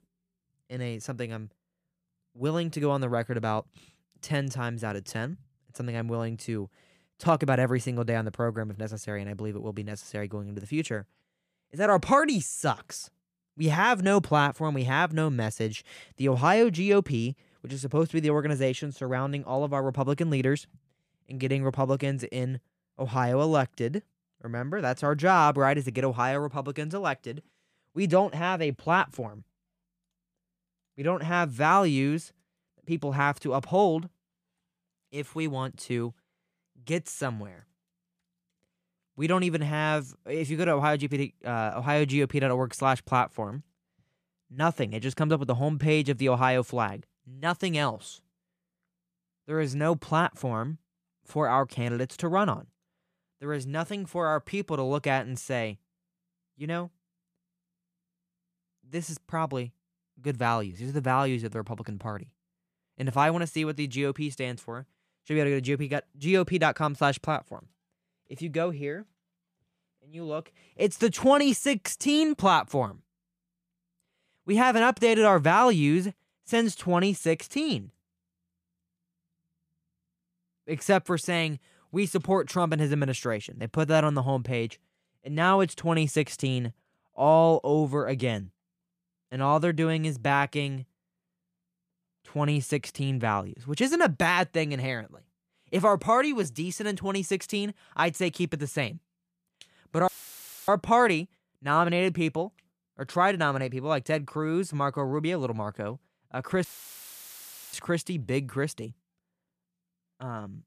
in a something I'm willing to go on the record about 10 times out of 10. It's something I'm willing to Talk about every single day on the program if necessary, and I believe it will be necessary going into the future, is that our party sucks. We have no platform. We have no message. The Ohio GOP, which is supposed to be the organization surrounding all of our Republican leaders and getting Republicans in Ohio elected, remember, that's our job, right, is to get Ohio Republicans elected. We don't have a platform. We don't have values that people have to uphold if we want to get somewhere we don't even have if you go to ohio GOP, uh ohio gop.org slash platform nothing it just comes up with the home page of the ohio flag nothing else there is no platform for our candidates to run on there is nothing for our people to look at and say you know this is probably good values these are the values of the republican party and if i want to see what the gop stands for should be able to go to GOP, GOP.com slash platform. If you go here and you look, it's the 2016 platform. We haven't updated our values since 2016, except for saying we support Trump and his administration. They put that on the homepage, and now it's 2016 all over again. And all they're doing is backing. 2016 values, which isn't a bad thing inherently. If our party was decent in 2016, I'd say keep it the same. But our party nominated people or tried to nominate people like Ted Cruz, Marco Rubio, little Marco, uh Chris Christie, big Christie. Um